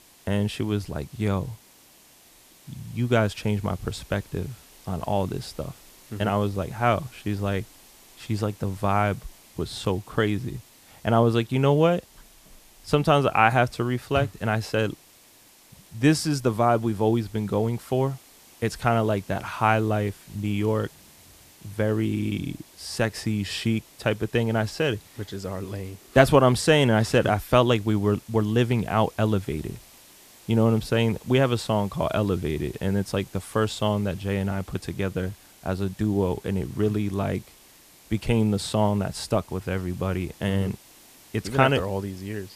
and she was like yo you guys changed my perspective on all this stuff, mm-hmm. and I was like, "How?" She's like, "She's like the vibe was so crazy," and I was like, "You know what?" Sometimes I have to reflect, and I said, "This is the vibe we've always been going for. It's kind of like that high life New York, very sexy, chic type of thing." And I said, "Which is our lane?" That's what I'm saying. And I said, "I felt like we were we're living out elevated." you know what i'm saying we have a song called elevated and it's like the first song that jay and i put together as a duo and it really like became the song that stuck with everybody and it's kind of all these years